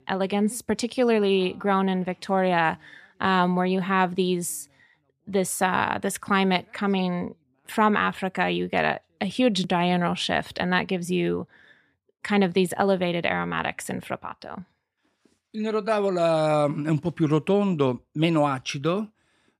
elegance, particularly grown in Victoria, um, where you have these this uh, this climate coming from Africa. You get a, a huge diurnal shift, and that gives you kind of these elevated aromatics in Frappato. Il Nero d'Avola è un po' più rotondo, meno acido.